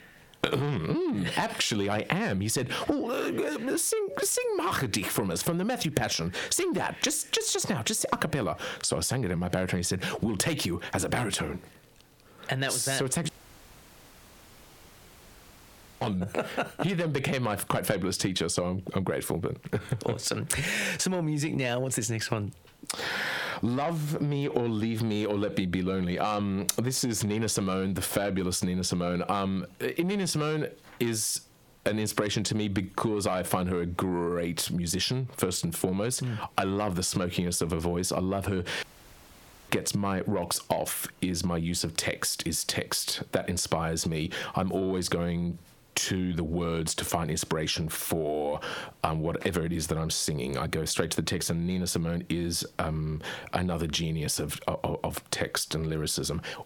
actually, I am. He said, well, uh, sing Macherdich sing from us, from the Matthew Passion. Sing that, just just just now, just a cappella. So I sang it in my baritone. He said, we'll take you as a baritone and that was that, so it's actually gone he then became my quite fabulous teacher so i'm, I'm grateful but awesome some more music now what's this next one love me or leave me or let me be lonely um this is nina simone the fabulous nina simone um nina simone is an inspiration to me because I find her a great musician first and foremost. Mm. I love the smokiness of her voice. I love her. gets my rocks off is my use of text. Is text that inspires me. I'm always going to the words to find inspiration for um, whatever it is that I'm singing. I go straight to the text, and Nina Simone is um, another genius of, of of text and lyricism.